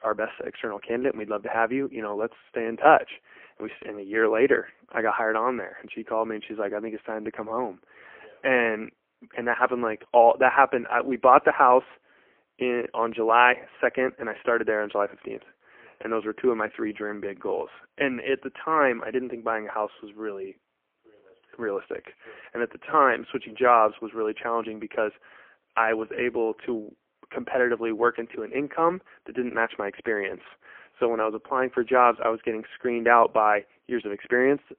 our best external candidate and we'd love to have you, you know, let's stay in touch. And we, and a year later I got hired on there and she called me and she's like, I think it's time to come home. Yeah. And, and that happened like all that happened. I, we bought the house in, on July 2nd and I started there on July 15th. And those were two of my three dream big goals. And at the time, I didn't think buying a house was really realistic. realistic. And at the time, switching jobs was really challenging because I was able to competitively work into an income that didn't match my experience. So when I was applying for jobs, I was getting screened out by years of experience,